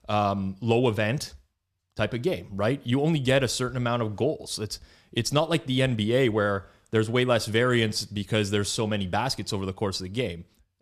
um, low event type of game, right? You only get a certain amount of goals It's it's not like the NBA where there's way less variance because there's so many baskets over the course of the game.